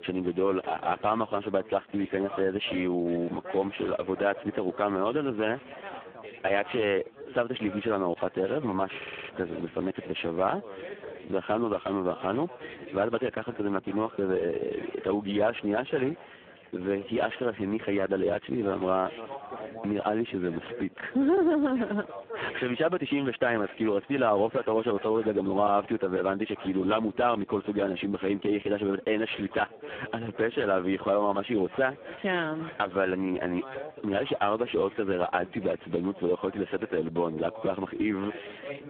שאני גדול. הפעם האחרונה שבה הצלחתי להיכנס לאיזשהו מקום של עבודה עצמית ארוכה מאוד על זה, היה כשסבתא שלי הגישה לנו ארוחת ערב, ממש כזה מפנקת ושווה, ואכלנו ואכלנו ואכלנו. ואז באתי לקחת כזה מהקינוח כזה את העוגייה השנייה שלי, והיא אשכרה הניחה יד על היד שלי ואמרה, נראה לי שזה מספיק. עכשיו, אישה שבת 92, אז כאילו רציתי לערוף לה את הראש, על אותו רגע גם נורא אהבתי אותה, והבנתי שכאילו לה מותר מכל סוגי האנשים בחיים, כי היא יחידה שבאמת אין לה שליטה על הפה שלה, והיא יכולה לומר מה שהיא רוצה. כן. אבל אני... אני נראה לי שארבע שעות כזה רעדתי בעצבנות ולא יכולתי לשאת את העלבון, זה היה כל כך מכאיב.